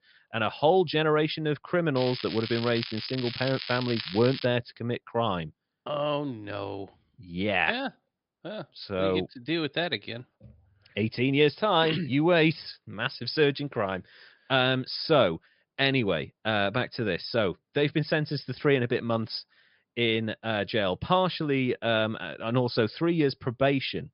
and a whole generation of criminals that would have been raised in single-parent families weren't there to commit crime. Oh, no. Yeah. yeah. We well, so, get to deal with that again. 18 years time you wait massive surge in crime um so anyway uh, back to this so they've been sentenced to three and a bit months in uh, jail partially um and also three years probation